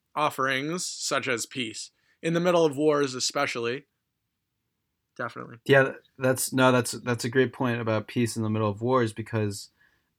offerings such as peace, in the middle of wars, especially. Definitely. Yeah, that's no. That's that's a great point about peace in the middle of wars because,